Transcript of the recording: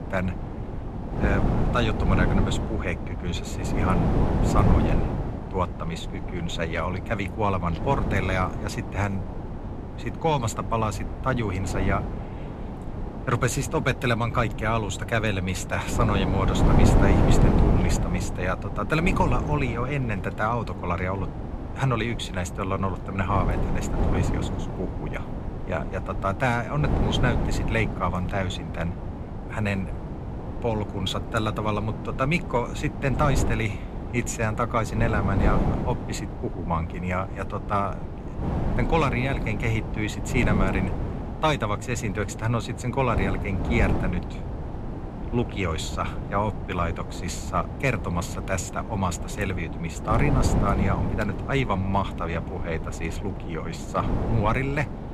e, tajuttomuuden aikana myös puhekykynsä, siis ihan sanojen tuottamiskykynsä ja oli, kävi kuoleman porteilla ja, ja sitten hän sit koomasta palasi tajuhinsa ja, ja rupesi sitten opettelemaan kaikkea alusta, kävelemistä, sanojen muodostamista, ihmisten tunnistamista. Ja tällä tota, Mikolla oli jo ennen tätä autokolaria ollut, hän oli yksi näistä, jolla on ollut tämmöinen haave, että hänestä tulisi joskus puhuja. Ja, ja tota, tämä onnettomuus näytti sit leikkaavan täysin tämän hänen polkunsa tällä tavalla, mutta tota, Mikko sitten taisteli itseään takaisin elämän ja oppisit puhumaankin. Ja, ja tota, tämän kolarin jälkeen kehittyy sit siinä määrin taitavaksi esiintyöksi, että hän on sitten sen kolarin jälkeen kiertänyt lukioissa ja oppilaitoksissa kertomassa tästä omasta selviytymistarinastaan ja on pitänyt aivan mahtavia puheita siis lukioissa nuorille.